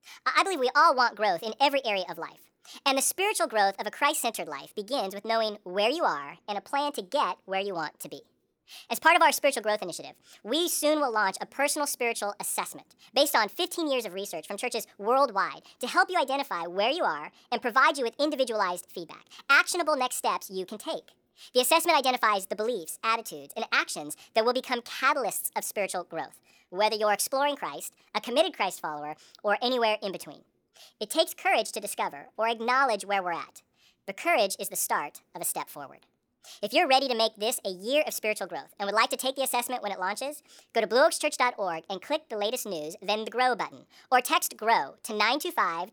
I believe we all want growth in every area of life. And the spiritual growth of a Christ centered life begins with knowing where you are and a plan to get where you want to be. As part of our spiritual growth initiative, we soon will launch a personal spiritual assessment based on 15 years of research from churches worldwide to help you identify where you are and provide you with individualized feedback, actionable next steps you can take. The assessment identifies the beliefs, attitudes, and actions that will become catalysts of spiritual growth, whether you're exploring Christ, a committed Christ follower, or anywhere in between. It takes courage to discover or acknowledge where we're at, but courage is the start of a step forward. If you're ready to make this a year of spiritual growth and would like to take the assessment when it launches, Go to blueoakschurch.org and click the latest news, then the Grow button. Or text Grow to 925